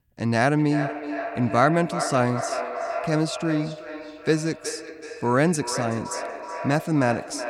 anatomy, environmental science, chemistry, physics, forensic science, mathematics,